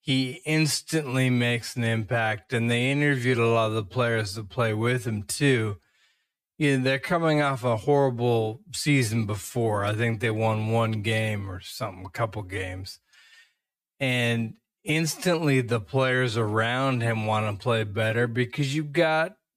he instantly makes an impact. And they interviewed a lot of the players that play with him too. You know, they're coming off a horrible season before. I think they won one game or something, a couple games. And instantly, the players around him want to play better because you've got